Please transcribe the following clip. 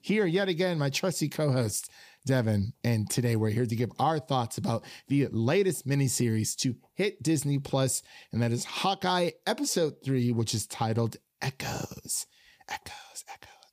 here yet again, my trusty co host, Devin. And today we're here to give our thoughts about the latest miniseries to hit Disney, and that is Hawkeye Episode 3, which is titled Echoes. Echoes, Echoes.